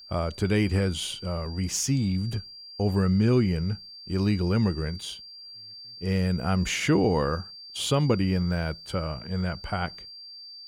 to date, has uh, received over a million illegal immigrants, and I'm sure somebody in that uh, in that pack uh,